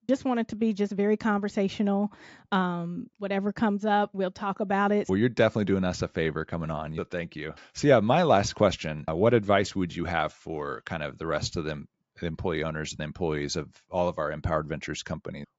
just wanted to be just very conversational um whatever comes up we'll talk about it well you're definitely doing us a favor coming on so thank you so yeah my last question uh, what advice would you have for kind of the rest of them employee owners and the employees of all of our empowered ventures company